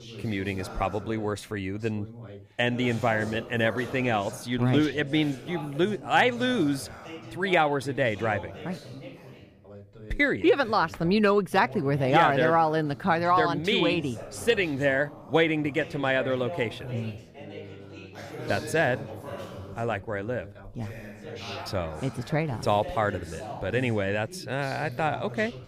commuting is probably worse for you than and the environment and everything else. You right. lose I mean you lose I lose three hours a day driving. Right. Period. You haven't lost them. You know exactly where they yeah, are. They're, they're all in the car. They're all they're on me 280. Sitting there waiting to get to my other location. Mm. That said, I like where I live. Yeah. So it's a trade off. It's all part of it. But anyway, that's uh, I thought, okay,